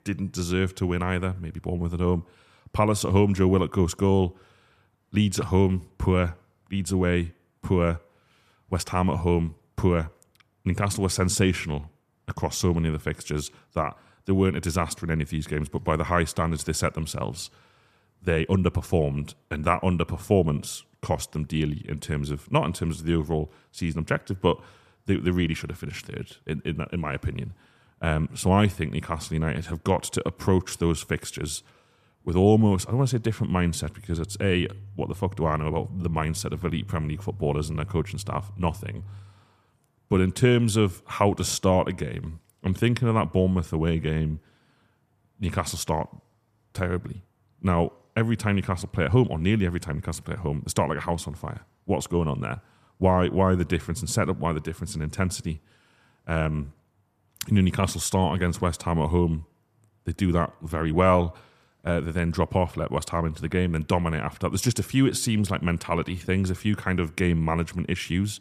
didn't deserve to win either. Maybe Bournemouth at home. Palace at home, Joe Willock goes goal. Leeds at home, poor, Leeds away, poor. West Ham at home, poor. Newcastle were sensational across so many of the fixtures that they weren't a disaster in any of these games. But by the high standards they set themselves, they underperformed. And that underperformance Cost them dearly in terms of not in terms of the overall season objective, but they, they really should have finished third, in in, that, in my opinion. um So I think Newcastle United have got to approach those fixtures with almost I don't want to say a different mindset because it's a what the fuck do I know about the mindset of elite Premier League footballers and their coaching staff? Nothing. But in terms of how to start a game, I'm thinking of that Bournemouth away game. Newcastle start terribly now. Every time Newcastle play at home, or nearly every time Newcastle play at home, they start like a house on fire. What's going on there? Why? Why the difference in setup? Why the difference in intensity? Um, Newcastle start against West Ham at home; they do that very well. Uh, they then drop off, let West Ham into the game, then dominate after that. There's just a few, it seems, like mentality things, a few kind of game management issues.